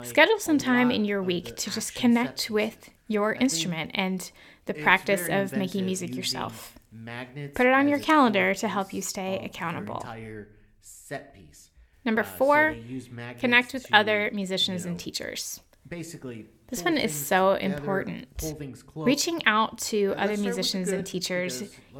schedule some time in your week to just connect with your instrument and the practice of making music yourself. Put it on your calendar to help you stay accountable. Number four, connect with other musicians and teachers. This one is so important. Reaching out to other musicians and teachers